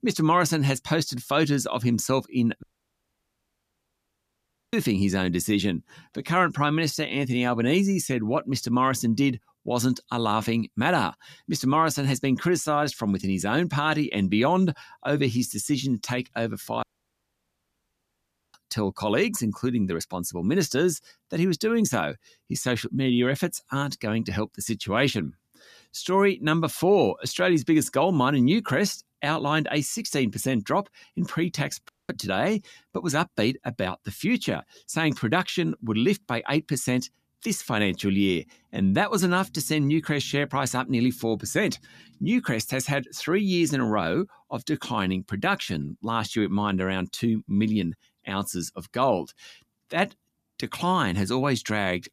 Mr. Morrison has posted photos of himself in spoofing his own decision. The current Prime Minister Anthony Albanese said what Mr Morrison did wasn't a laughing matter. Mr Morrison has been criticised from within his own party and beyond over his decision to take over five tell colleagues, including the responsible ministers, that he was doing so. His social media efforts aren't going to help the situation. Story number four. Australia's biggest gold miner, Newcrest, outlined a 16% drop in pre tax profit today, but was upbeat about the future, saying production would lift by 8% this financial year. And that was enough to send Newcrest's share price up nearly 4%. Newcrest has had three years in a row of declining production. Last year, it mined around 2 million ounces of gold. That Decline has always dragged